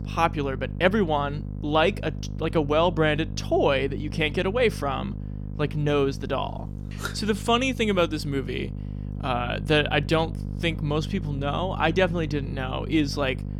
popular but everyone like a like a well-branded toy that you can't get away from like knows the doll so the funny thing about this movie uh, that i don't think most people know i definitely didn't know is like